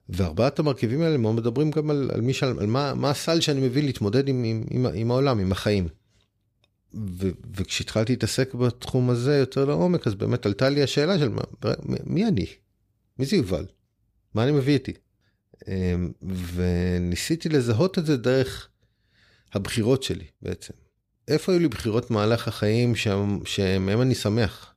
וארבעת המרכיבים האלה מאוד מדברים גם על, על, שעל, על מה, מה הסל שאני מביא להתמודד עם, עם, עם, עם העולם, עם החיים. וכשהתחלתי להתעסק בתחום הזה יותר לעומק, אז באמת עלתה לי השאלה של מ, מי אני? מי זה יובל? מה אני מביא איתי? וניסיתי לזהות את זה דרך הבחירות שלי בעצם. איפה היו לי בחירות מהלך החיים שמהם אני שמח,